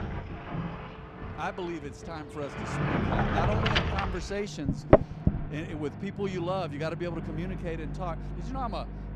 i believe it's time for us to speak up not only in conversations it, it, with people you love you got to be able to communicate and talk did you know i'm a